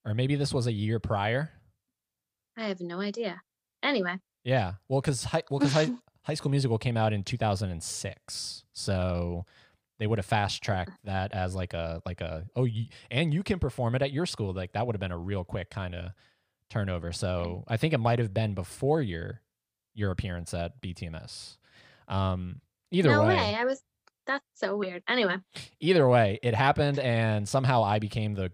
or maybe this was a year prior i have no idea anyway yeah well because high, well, high, high school musical came out in 2006 so they would have fast tracked that as like a like a oh you, and you can perform it at your school like that would have been a real quick kind of turnover so i think it might have been before your your appearance at BTMS. um either no way, way i was that's so weird. Anyway, either way, it happened, and somehow I became